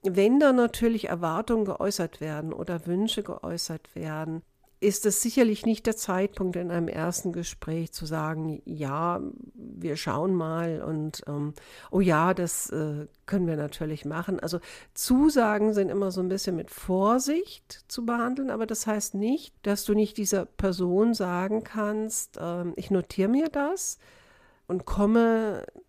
wenn da natürlich Erwartungen geäußert werden oder Wünsche geäußert werden ist es sicherlich nicht der Zeitpunkt in einem ersten Gespräch zu sagen, ja, wir schauen mal und, ähm, oh ja, das äh, können wir natürlich machen. Also Zusagen sind immer so ein bisschen mit Vorsicht zu behandeln, aber das heißt nicht, dass du nicht dieser Person sagen kannst, ähm, ich notiere mir das und komme